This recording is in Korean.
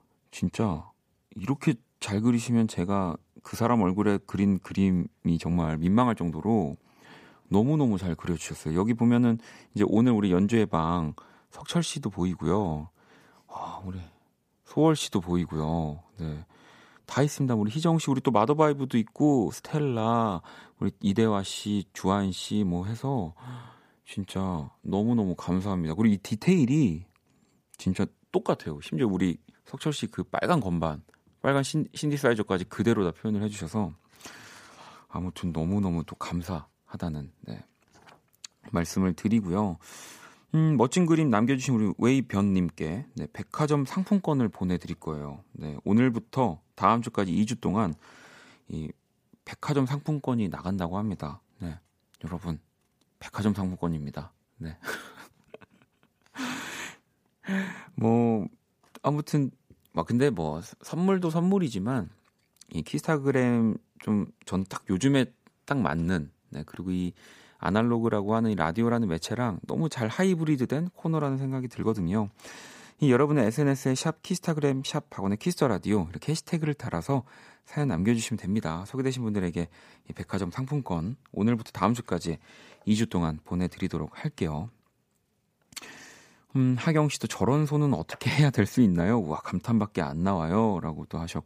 진짜 이렇게 잘 그리시면 제가 그 사람 얼굴에 그린 그림이 정말 민망할 정도로 너무 너무 잘 그려주셨어요. 여기 보면은 이제 오늘 우리 연주의방 석철 씨도 보이고요. 우리 소월 씨도 보이고요. 네다 있습니다. 우리 희정 씨, 우리 또 마더바이브도 있고 스텔라, 우리 이대화 씨, 주한 씨뭐 해서. 진짜 너무너무 감사합니다. 그리고 이 디테일이 진짜 똑같아요. 심지어 우리 석철씨 그 빨간 건반, 빨간 신, 신디사이저까지 그대로 다 표현을 해주셔서 아무튼 너무너무 또 감사하다는 네, 말씀을 드리고요. 음, 멋진 그림 남겨주신 우리 웨이변님께 네, 백화점 상품권을 보내드릴 거예요. 네, 오늘부터 다음 주까지 2주 동안 이 백화점 상품권이 나간다고 합니다. 네, 여러분. 백화점 상품권입니다. 네, 뭐 아무튼 막 뭐, 근데 뭐 선물도 선물이지만 이 키스타그램 좀전딱 요즘에 딱 맞는 네 그리고 이 아날로그라고 하는 이 라디오라는 매체랑 너무 잘 하이브리드된 코너라는 생각이 들거든요. 이 여러분의 SNS에 샵 #키스타그램 샵 #학원의키스라디오 이렇게 해시태그를 달아서 사연 남겨주시면 됩니다. 소개되신 분들에게 이 백화점 상품권 오늘부터 다음 주까지. 2주 동안 보내드리도록 할게요. 음 하경 씨도 저런 손은 어떻게 해야 될수 있나요? 우와 감탄밖에 안 나와요라고 도